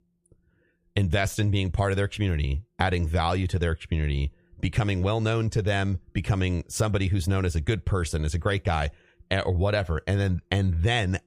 Invest in being part of their community, adding value to their community, becoming well known to them, becoming somebody who's known as a good person, as a great guy, or whatever, and then and then